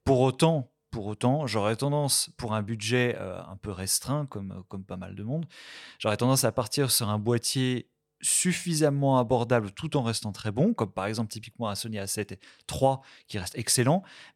Pour autant, pour autant, j'aurais tendance, pour un budget euh, un peu restreint comme comme pas mal de monde, j'aurais tendance à partir sur un boîtier. Suffisamment abordable tout en restant très bon, comme par exemple typiquement un Sony A7 et 3 qui reste excellent,